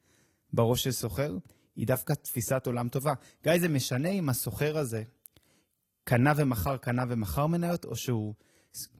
בראש של סוחר, היא דווקא תפיסת עולם טובה. גיא, זה משנה אם הסוחר הזה קנה ומכר, קנה ומכר מניות, או שהוא